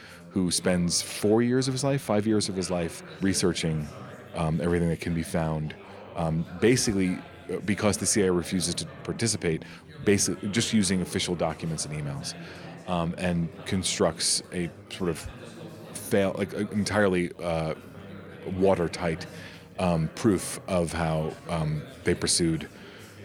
who spends four years of his life, five years of his life, researching um, everything that can be found, um, basically because the CIA refuses to participate, basically just using official documents and emails um, and constructs a sort of fail like entirely uh, watertight um, proof of how. they pursued